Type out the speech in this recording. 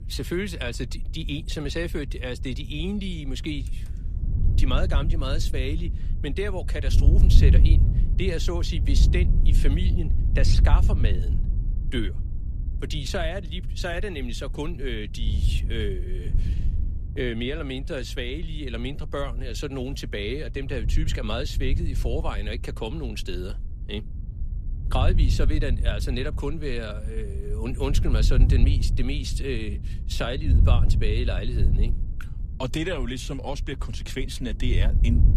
selvfølgelig, altså de, de som jeg sagde før altså er de enige, måske de meget gamle, de meget svage, men der hvor katastrofen sætter ind, det er så at sige hvis den i familien der skaffer maden dør, fordi så er det, lige, så er det nemlig så kun øh, de øh, øh, mere eller mindre svage, eller mindre børn og så nogen tilbage, og dem der jo typisk er meget svækket i forvejen og ikke kan komme nogen steder. Ikke? gradvist så vil den altså netop kun være øh, und, undskyld mig, sådan den mest, det mest øh, sejlede barn tilbage i lejligheden. Ikke? Og det der jo lidt som også bliver konsekvensen af, det er en